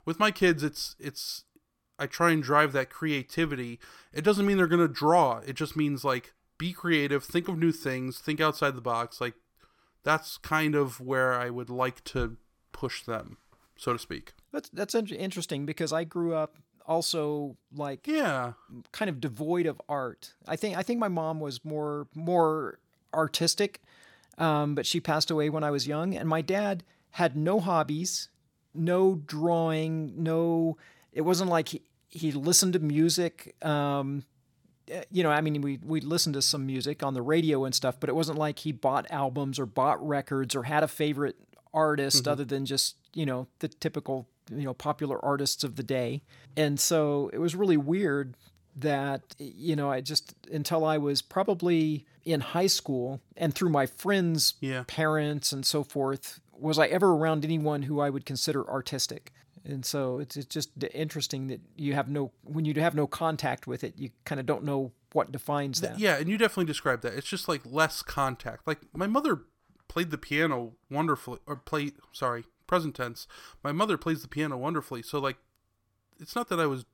with my kids it's it's I try and drive that creativity. It doesn't mean they're gonna draw. It just means like be creative, think of new things, think outside the box. Like that's kind of where I would like to push them, so to speak. That's that's interesting because I grew up also like Yeah. Kind of devoid of art. I think I think my mom was more more artistic. Um, but she passed away when I was young, and my dad had no hobbies, no drawing, no. It wasn't like he, he listened to music. Um, you know, I mean, we we listened to some music on the radio and stuff, but it wasn't like he bought albums or bought records or had a favorite artist mm-hmm. other than just you know the typical you know popular artists of the day. And so it was really weird. That, you know, I just, until I was probably in high school and through my friends' yeah. parents and so forth, was I ever around anyone who I would consider artistic? And so it's, it's just interesting that you have no, when you have no contact with it, you kind of don't know what defines that. Yeah. And you definitely described that. It's just like less contact. Like my mother played the piano wonderfully, or play, sorry, present tense. My mother plays the piano wonderfully. So like, it's not that I was